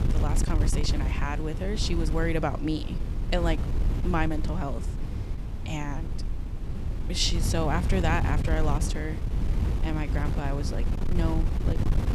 the last conversation I had with her, she was worried about me and like my mental health. And she so after that after I lost her, and my grandpa I was like, "No, like